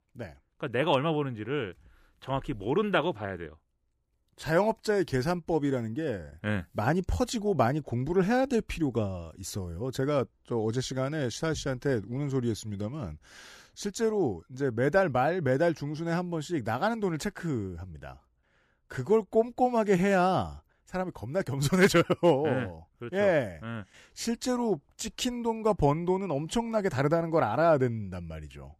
네. 그니까 내가 얼마 버는지를 정확히 모른다고 봐야 돼요. 자영업자의 계산법이라는 게 네. 많이 퍼지고 많이 공부를 해야 될 필요가 있어요. 제가 저 어제 시간에 시사 씨한테 우는 소리했습니다만 실제로 이제 매달 말, 매달 중순에 한 번씩 나가는 돈을 체크합니다. 그걸 꼼꼼하게 해야 사람이 겁나 겸손해져요. 네, 그렇죠. 네. 네. 실제로 찍힌 돈과 번 돈은 엄청나게 다르다는 걸 알아야 된단 말이죠.